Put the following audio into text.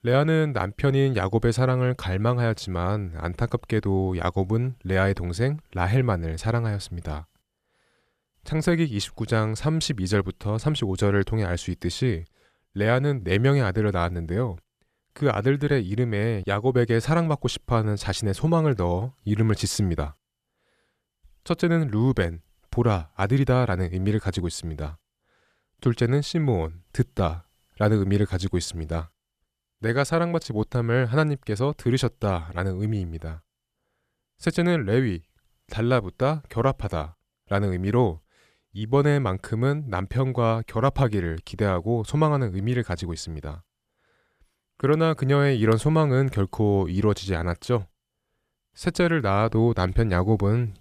레아는 남편인 야곱의 사랑을 갈망하였지만, 안타깝게도 야곱은 레아의 동생, 라헬만을 사랑하였습니다. 창세기 29장 32절부터 35절을 통해 알수 있듯이, 레아는 4명의 아들을 낳았는데요. 그 아들들의 이름에 야곱에게 사랑받고 싶어 하는 자신의 소망을 넣어 이름을 짓습니다. 첫째는 루벤 보라, 아들이다 라는 의미를 가지고 있습니다. 둘째는 시므온 듣다 라는 의미를 가지고 있습니다. 내가 사랑받지 못함을 하나님께서 들으셨다라는 의미입니다. 셋째는 레위, 달라붙다, 결합하다라는 의미로 이번에만큼은 남편과 결합하기를 기대하고 소망하는 의미를 가지고 있습니다. 그러나 그녀의 이런 소망은 결코 이루어지지 않았죠. 셋째를 낳아도 남편 야곱은